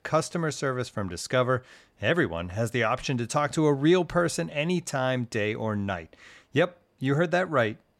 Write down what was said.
customer service from Discover, everyone has the option to talk to a real person anytime, day or night. Yep, you heard that right.